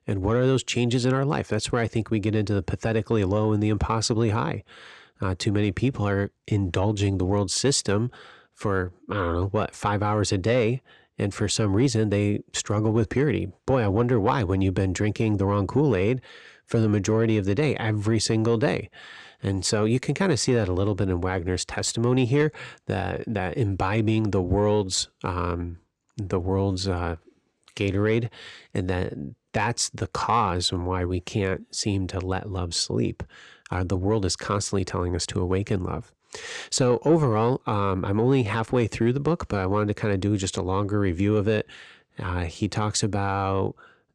And what are those changes in our life? That's where I think we get into the pathetically low and the impossibly high. Uh, too many people are indulging the world system for, I don't know, what, five hours a day. And for some reason, they struggle with purity. Boy, I wonder why when you've been drinking the wrong Kool Aid. For the majority of the day, every single day, and so you can kind of see that a little bit in Wagner's testimony here, that that imbibing the world's um, the world's uh, Gatorade, and that that's the cause and why we can't seem to let love sleep. Uh, the world is constantly telling us to awaken love. So overall, um, I'm only halfway through the book, but I wanted to kind of do just a longer review of it. Uh, he talks about.